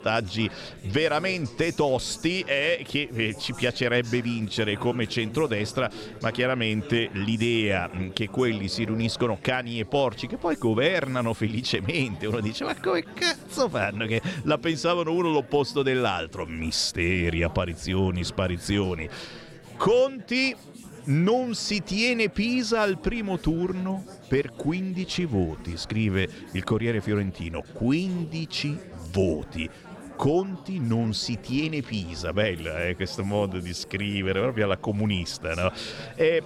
veramente tosti. Eh, che ci piacerebbe vincere come centrodestra, ma chiaramente l'idea che quelli si riuniscono cani e porci che poi governano felicemente uno dice ma come cazzo fanno che la pensavano uno l'opposto dell'altro misteri apparizioni sparizioni conti non si tiene pisa al primo turno per 15 voti scrive il Corriere Fiorentino 15 voti conti non si tiene Pisa bella eh, questo modo di scrivere proprio alla comunista no? e